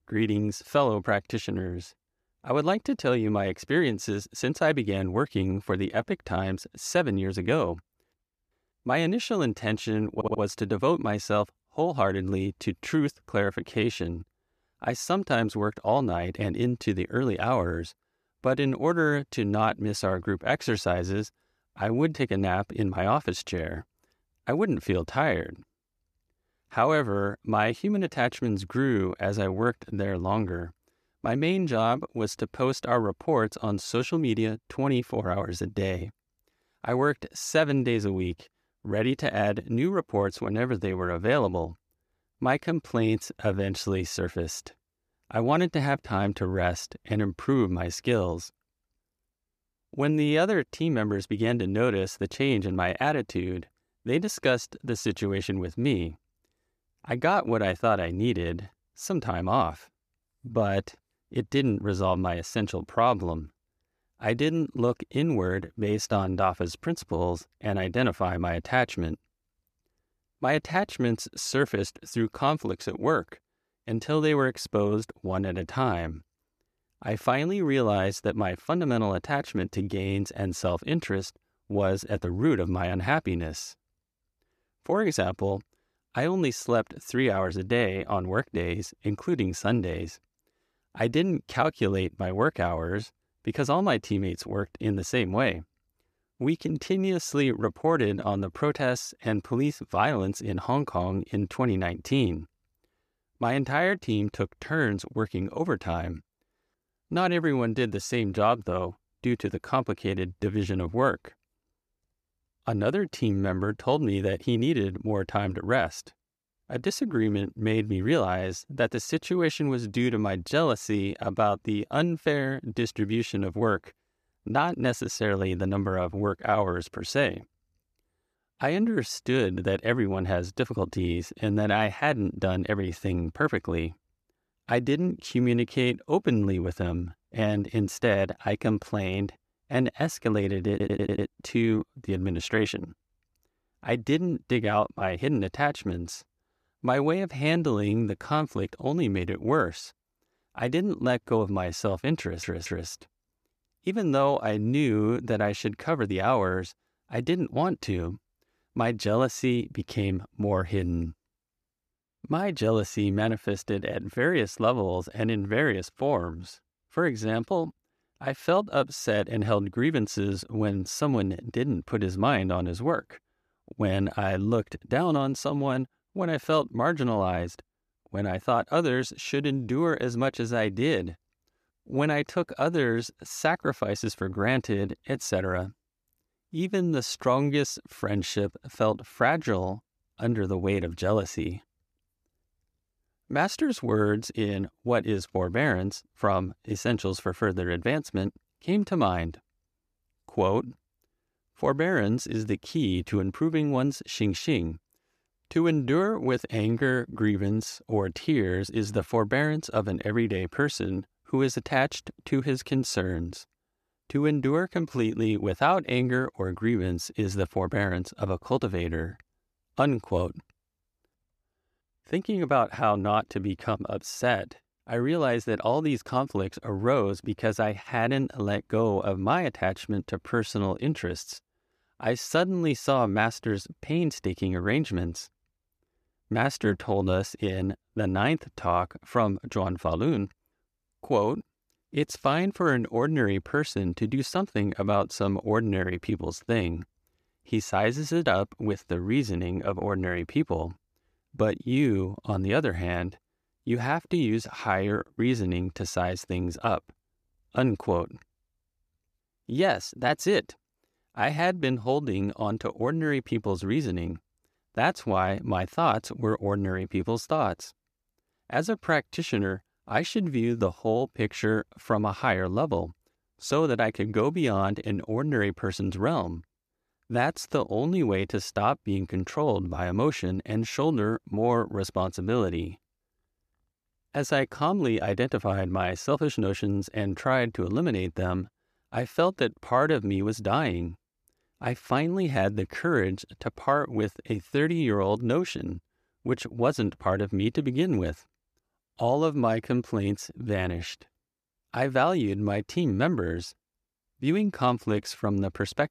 greetings fellow practitioners i would like to tell you my experiences since i began working for the epic times seven years ago my initial intention was to devote myself Wholeheartedly to truth clarification. I sometimes worked all night and into the early hours, but in order to not miss our group exercises, I would take a nap in my office chair. I wouldn't feel tired. However, my human attachments grew as I worked there longer. My main job was to post our reports on social media 24 hours a day. I worked seven days a week. Ready to add new reports whenever they were available, my complaints eventually surfaced. I wanted to have time to rest and improve my skills. When the other team members began to notice the change in my attitude, they discussed the situation with me. I got what I thought I needed some time off, but it didn't resolve my essential problem. I didn't look inward based on Dafa's principles and identify my attachment. My attachments surfaced through conflicts at work until they were exposed one at a time. I finally realized that my fundamental attachment to gains and self-interest was at the root of my unhappiness. For example, I only slept 3 hours a day on workdays including Sundays. I didn't calculate my work hours because all my teammates worked in the same way. We continuously reported on the protests and police violence in Hong Kong in 2019. My entire team took turns working overtime. Not everyone did the same job, though, due to the complicated division of work. Another team member told me that he needed more time to rest. A disagreement made me realize that the situation was due to my jealousy about the unfair distribution of work, not necessarily the number of work hours per se. I understood that everyone has difficulties and that I hadn't done everything perfectly. I didn't communicate openly with them and instead I complained and escalated it to the administration. I didn't dig out my hidden attachments. My way of handling the conflict only made it worse. I didn't let go of my self interest. Even though I knew that I should cover the hours, I didn't want to. My jealousy became more hidden. My jealousy manifested at various levels and in various forms. For example, I felt upset and held grievances when someone didn't put his mind on his work. When I looked down on someone, when I felt marginalized, when I thought others should endure as much as I did, when I took others' sacrifices for granted, etc. Even the strongest friendship felt fragile under the weight of jealousy. Master's words in What is Forbearance from Essentials for Further Advancement came to mind Quote, Forbearance is the key to improving one's Xingxing. Xing. To endure with anger, grievance, or tears is the forbearance of an everyday person who is attached to his concerns. To endure completely without anger or grievance is the forbearance of a cultivator. Unquote. Thinking about how not to become upset, I realized that all these conflicts arose because I hadn't let go of my attachment to personal interests. I suddenly saw Master's painstaking arrangements. Master told us in The Ninth Talk from John Falun quote, It's fine for an ordinary person to do something about some ordinary people's thing. He sizes it up with the reasoning of ordinary people. But you, on the other hand, you have to use higher reasoning to size things up. Unquote. Yes, that's it. I had been holding on to ordinary people's reasoning. That's why my thoughts were ordinary people's thoughts. As a practitioner I should view the whole picture from a higher level, so that I could go beyond an ordinary person's realm; that's the only way to stop being controlled by emotion and shoulder more responsibility." As I calmly identified my selfish notions and tried to eliminate them, I felt that part of me was dying. I finally had the courage to part with a 30-year-old notion which wasn't part of me to begin with all of my complaints vanished i valued my team members viewing conflicts from the